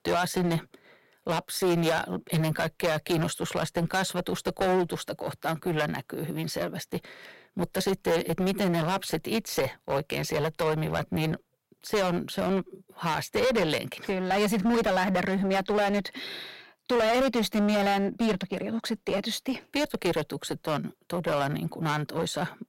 asenne lapsiin ja ennen kaikkea kiinnostuslaisten kasvatusta, koulutusta kohtaan kyllä näkyy hyvin selvästi. Mutta sitten, että miten ne lapset itse oikein siellä toimivat, niin se on, se on, haaste edelleenkin. Kyllä, ja sitten muita lähderyhmiä tulee nyt. Tulee erityisesti mieleen piirtokirjoitukset tietysti. Piirtokirjoitukset on todella niin kuin antoisa,